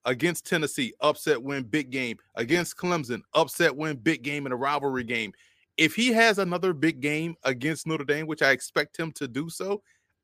against Tennessee, upset win, big game against Clemson, upset win, big game in a rivalry game. If he has another big game against Notre Dame, which I expect him to do so.